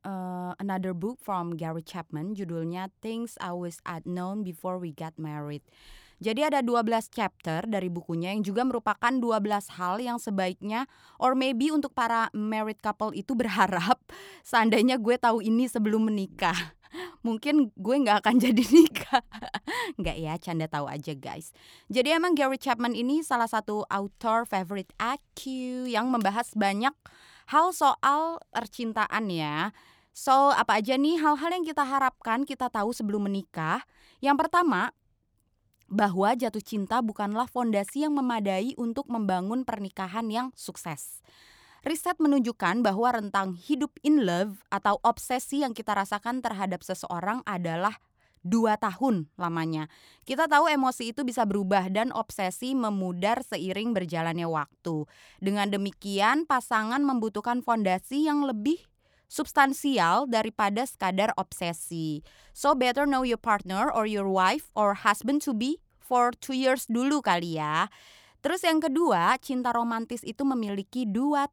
uh, another book from Gary Chapman Judulnya Things I Was I'd Known Before We Got Married Jadi ada 12 chapter dari bukunya yang juga merupakan 12 hal yang sebaiknya Or maybe untuk para married couple itu berharap Seandainya gue tahu ini sebelum menikah mungkin gue nggak akan jadi nikah nggak ya canda tahu aja guys jadi emang Gary Chapman ini salah satu author favorite aku yang membahas banyak hal soal percintaan ya so apa aja nih hal-hal yang kita harapkan kita tahu sebelum menikah yang pertama bahwa jatuh cinta bukanlah fondasi yang memadai untuk membangun pernikahan yang sukses. Riset menunjukkan bahwa rentang hidup in love atau obsesi yang kita rasakan terhadap seseorang adalah Dua tahun lamanya Kita tahu emosi itu bisa berubah dan obsesi memudar seiring berjalannya waktu Dengan demikian pasangan membutuhkan fondasi yang lebih substansial daripada sekadar obsesi So better know your partner or your wife or husband to be for two years dulu kali ya Terus yang kedua, cinta romantis itu memiliki dua